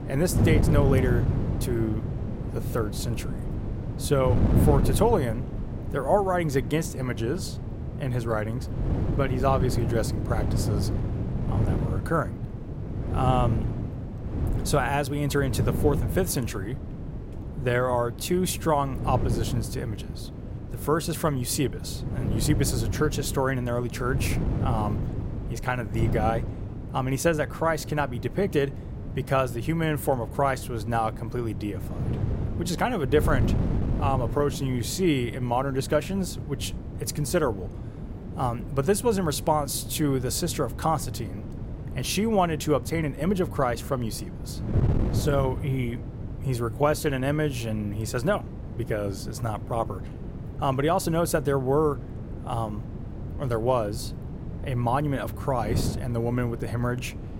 And this dates no later to the third century. So for Tertullian, there are writings against images in his writings but he's obviously addressing practices um, that were occurring um, so as we enter into the fourth and fifth century there are two strong oppositions to images the first is from eusebius and eusebius is a church historian in the early church um, he's kind of the guy um, and he says that christ cannot be depicted because the human form of christ was now completely deified which is kind of a different um, approach than you see in modern discussions which it's considerable um, but this was in response to the sister of Constantine, and she wanted to obtain an image of Christ from Eusebius. So he he's requested an image, and he says no because it's not proper. Um, but he also notes that there were, um, or there was, a monument of Christ and the woman with the hemorrhage